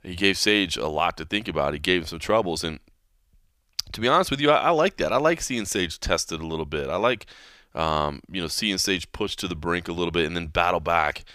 he gave Sage a lot to think about. He gave him some troubles. And to be honest with you, I, I like that. I like seeing Sage tested a little bit. I like. Um, you know, seeing Sage push to the brink a little bit and then battle back